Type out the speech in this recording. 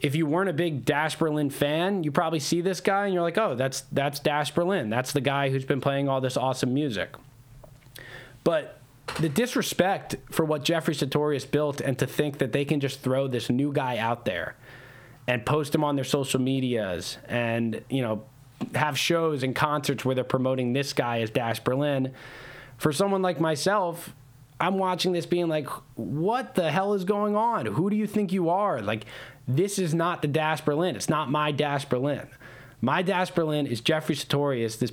if you weren't a big Dash Berlin fan, you probably see this guy and you're like, oh, that's that's Dash Berlin. That's the guy who's been playing all this awesome music. But the disrespect for what jeffrey satorius built and to think that they can just throw this new guy out there and post him on their social medias and you know have shows and concerts where they're promoting this guy as dash berlin for someone like myself i'm watching this being like what the hell is going on who do you think you are like this is not the dash berlin it's not my dash berlin my dash berlin is jeffrey satorius this